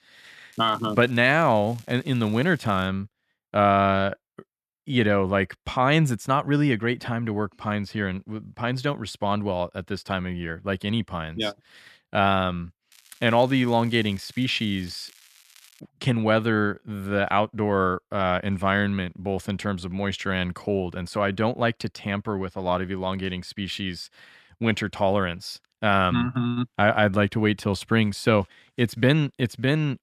But now, in the winter time, uh, you know, like pines, it's not really a great time to work pines here, and pines don't respond well at this time of year, like any pines. Yeah, um, and all the elongating species. Can weather the outdoor uh, environment both in terms of moisture and cold. And so I don't like to tamper with a lot of elongating species winter tolerance. Um, mm-hmm. I, I'd like to wait till spring. so it's been it's been